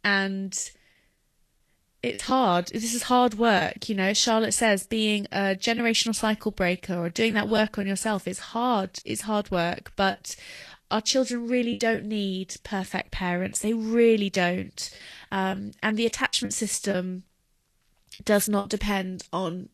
and it's hard. This is hard work. You know, Charlotte says being a generational cycle breaker or doing that work on yourself is hard. It's hard work. But our children really don't need perfect parents. They really don't. Um, and the attachment system does not depend on